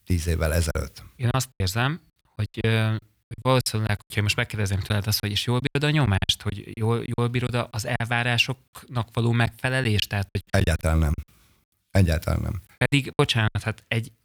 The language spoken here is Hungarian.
tíz évvel ezelőtt. Én azt érzem, hogy, hogy valószínűleg, hogyha most megkérdezem tőled azt, hogy is jól bírod a nyomást, hogy jól, jól, bírod az elvárásoknak való megfelelés? Tehát, hogy... Egyáltalán nem. Egyáltalán nem. Pedig, bocsánat, hát egy,